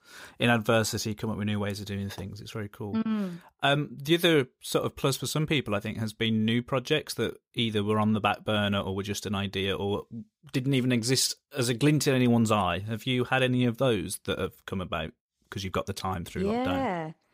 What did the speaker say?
in adversity come up with new ways of doing things. It's very cool. Mm. Um, The other sort of plus for some people, I think, has been new projects that either were on the back burner or were just an idea or didn't even exist as a glint in anyone's eye. Have you had any of those that have come about because you've got the time through yeah. lockdown? Yeah.